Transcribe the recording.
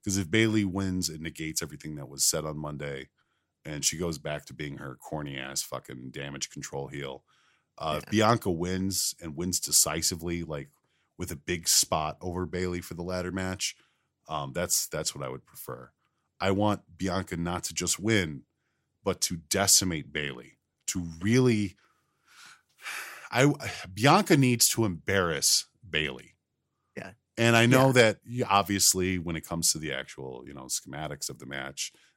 if bailey wins it negates everything that was said on monday and she goes back to being her corny ass fucking damage control heel uh, yeah. If Bianca wins and wins decisively, like with a big spot over Bailey for the latter match, um, that's that's what I would prefer. I want Bianca not to just win, but to decimate Bailey. To really, I Bianca needs to embarrass Bailey. Yeah, and I know yeah. that obviously when it comes to the actual you know schematics of the match,